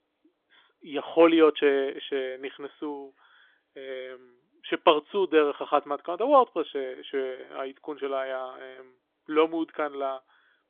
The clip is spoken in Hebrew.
יכול להיות ש, שנכנסו, שפרצו דרך אחת מהתקנות הוורדפרס שהעדכון שלה היה לא מעודכן לא,